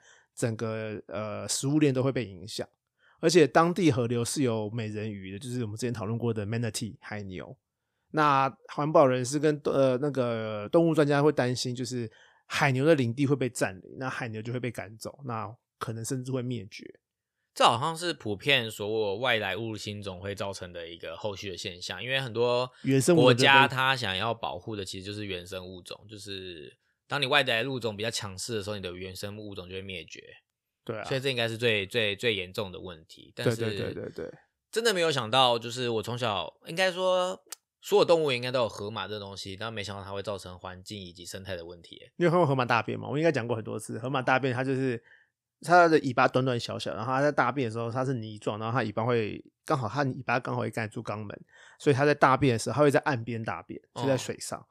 ，整个呃食物链都会被影响。而且当地河流是有美人鱼的，就是我们之前讨论过的 manatee 海牛。那环保人士跟呃那个动物专家会担心，就是。海牛的领地会被占领，那海牛就会被赶走，那可能甚至会灭绝。这好像是普遍所有外来入侵种会造成的一个后续的现象，因为很多原生国家它想要保护的其实就是原生物种，就是当你外来物种比较强势的时候，你的原生物种就会灭绝。对啊，所以这应该是最最最严重的问题。对对对对对，真的没有想到，就是我从小应该说。所有动物应该都有河马这個东西，但没想到它会造成环境以及生态的问题。因为看过河马大便嘛，我应该讲过很多次。河马大便它就是它的尾巴短短小小，然后它在大便的时候它是泥状，然后它尾巴会刚好，它尾巴刚好会盖住肛门，所以它在大便的时候它会在岸边大便，就在水上。嗯